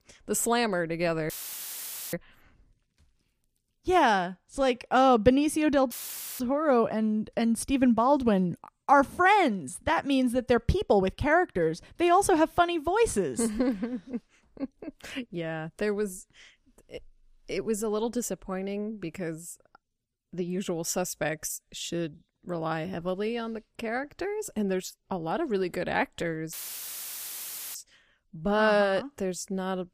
the slammer together. Yeah, it's like oh uh, Benicio del Toro and and Stephen Baldwin are friends. That means that they're people with characters. They also have funny voices. yeah, there was it, it was a little disappointing because The Usual Suspects should rely heavily on the characters and there's a lot of really good actors, but uh-huh. there's not a